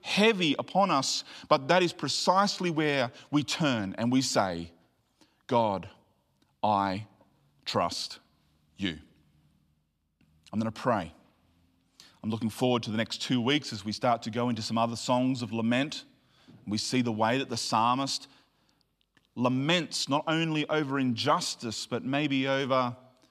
heavy upon us, but that is precisely where we turn and we say, God, I trust you. I'm going to pray. I'm looking forward to the next two weeks as we start to go into some other songs of lament. We see the way that the psalmist laments not only over injustice, but maybe over